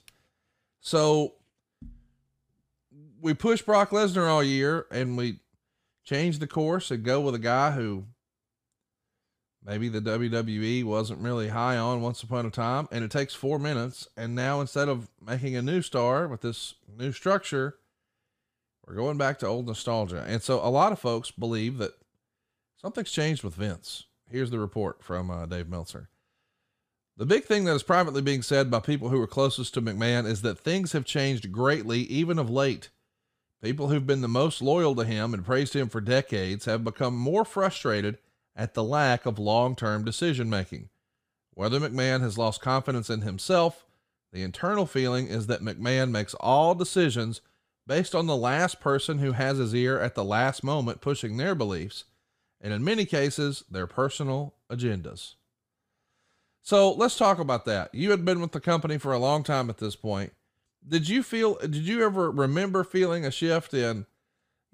so we pushed brock lesnar all year and we changed the course and go with a guy who Maybe the WWE wasn't really high on once upon a time, and it takes four minutes. And now, instead of making a new star with this new structure, we're going back to old nostalgia. And so, a lot of folks believe that something's changed with Vince. Here's the report from uh, Dave Meltzer. The big thing that is privately being said by people who are closest to McMahon is that things have changed greatly, even of late. People who've been the most loyal to him and praised him for decades have become more frustrated at the lack of long-term decision-making whether mcmahon has lost confidence in himself the internal feeling is that mcmahon makes all decisions based on the last person who has his ear at the last moment pushing their beliefs and in many cases their personal agendas. so let's talk about that you had been with the company for a long time at this point did you feel did you ever remember feeling a shift in.